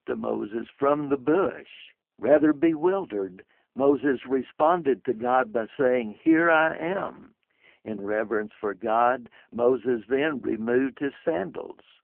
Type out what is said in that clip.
to moses from the bush rather bewildered moses responded to god by saying here i am. In reverence for God, Moses then removed his sandals.